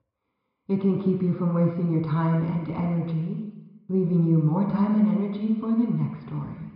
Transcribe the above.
It can keep you from wasting your time and energy, leaving you more time and energy for the next story.